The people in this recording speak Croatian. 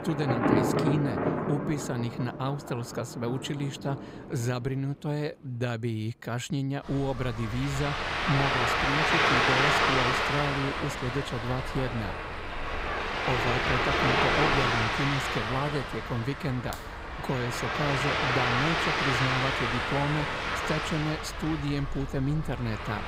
iz Kine upisanih na australska sveučilišta zabrinuto je da bi ih kašnjenja u obradi viza mogla spriječiti u dolasku u Australiju u sljedeća dva tjedna. Ovo je potaknuto objavom kineske vlade tijekom vikenda u kojoj se kaže da neće priznavati diplome stečene studijem putem interneta